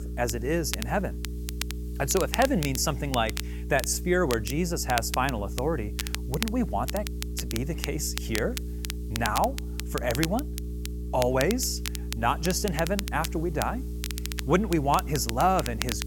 as it is in heaven. And so, if heaven means something like that sphere where Jesus has final authority, wouldn't we want that to be the case here, now, for everyone, always? Not just in heaven after we die? Wouldn't we want His love and His